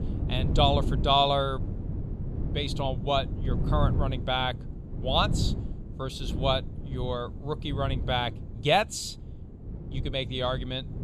and dollar for dollar, based on what your current running back wants versus what your rookie running back gets, you can make the argument